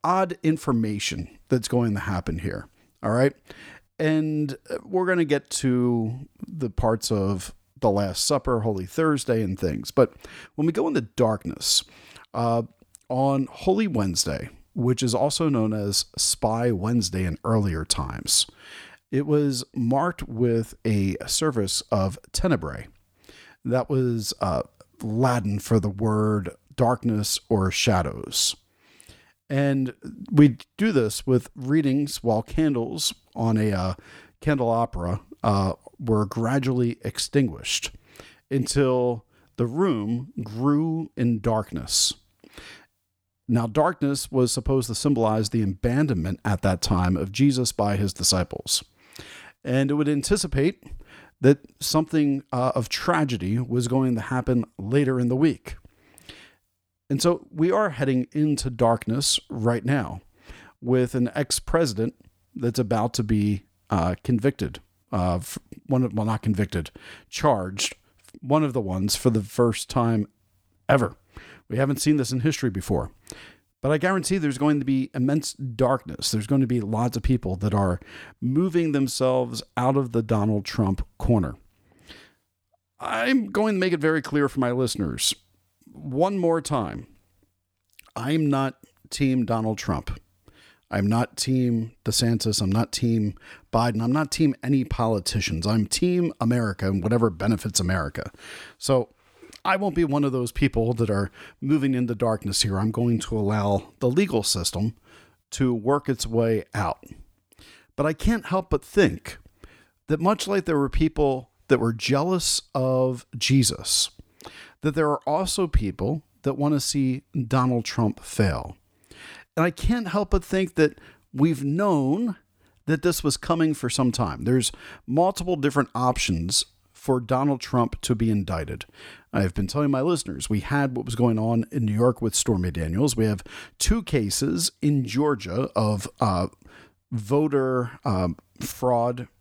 odd information that's going to happen here. All right. And we're going to get to the parts of the Last Supper, Holy Thursday, and things. But when we go in the darkness uh, on Holy Wednesday, which is also known as Spy Wednesday in earlier times, it was marked with a service of Tenebrae that was. Uh, latin for the word darkness or shadows and we do this with readings while candles on a uh, candle opera uh, were gradually extinguished until the room grew in darkness now darkness was supposed to symbolize the abandonment at that time of jesus by his disciples and it would anticipate that something uh, of tragedy was going to happen later in the week, and so we are heading into darkness right now, with an ex-president that's about to be uh, convicted of one of, well not convicted, charged one of the ones for the first time ever. We haven't seen this in history before. But I guarantee there's going to be immense darkness. There's going to be lots of people that are moving themselves out of the Donald Trump corner. I'm going to make it very clear for my listeners one more time. I'm not team Donald Trump. I'm not team DeSantis. I'm not team Biden. I'm not team any politicians. I'm team America and whatever benefits America. So, i won't be one of those people that are moving in the darkness here. i'm going to allow the legal system to work its way out. but i can't help but think that much like there were people that were jealous of jesus, that there are also people that want to see donald trump fail. and i can't help but think that we've known that this was coming for some time. there's multiple different options for donald trump to be indicted. I have been telling my listeners, we had what was going on in New York with Stormy Daniels. We have two cases in Georgia of uh, voter uh, fraud